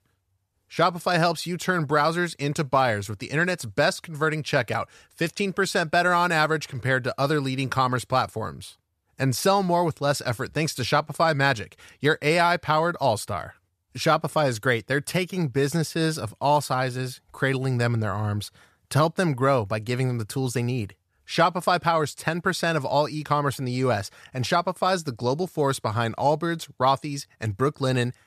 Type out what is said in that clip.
Shopify helps you turn browsers into buyers with the internet's best converting checkout, 15% better on average compared to other leading commerce platforms. And sell more with less effort thanks to Shopify Magic, your AI powered all star. Shopify is great. They're taking businesses of all sizes, cradling them in their arms to help them grow by giving them the tools they need. Shopify powers 10% of all e-commerce in the U.S. and Shopify is the global force behind Allbirds, Rothy's, and Brook Linen,